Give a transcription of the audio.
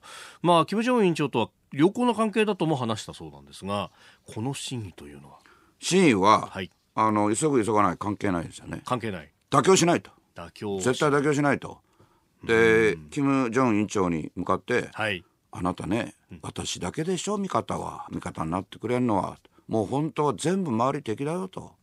まあ金正恩委員長とは良好な関係だとも話したそうなんですがこの真意というのは,真意は、はい、あの急ぐ急がない関係ないですよね。関係ななないいい妥妥協をしない絶対妥協ししとと絶対でキム・ジョン委員長に向かって、はい、あなたね、私だけでしょ、味方は、味方になってくれるのは、もう本当は全部周り敵だよと